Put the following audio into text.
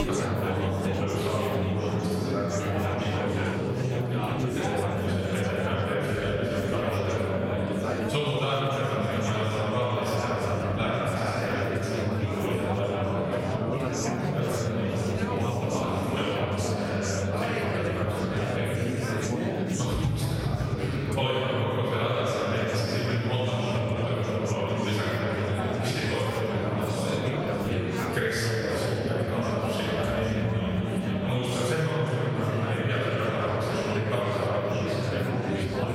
vähän ennen maalia, kun oli yksi savinen kurvi, mistä se lähti kuin housuista Ja helvetin muiseen petäjään perse ja siitä katolleen mettää. se on muuten ainoa kerta, mikä mä oon joutunut ralleissa käymään lääkärissä sen jälkeen. että silloin mun tuli lievä aivotäräys, kun pyörähti niin kuin meni pottahalakki, kun ja näitä sivutörmäyksellisiä penkkejä. Ja mä muistan, olihan mä koko sen ajan siellä mettässä. Siinä meni monta, monta muutakin autoa minun lisäksi mettää. Pissiin toistakymmentä autoa ja Krisse oli sulperi kaatanut siinä vähän ennemmin. Ja mä muistan, sen mä muistan, kun mä menin hiasen takapaksiin. Mä kapas ja Arton kanssa ja rinnakkaan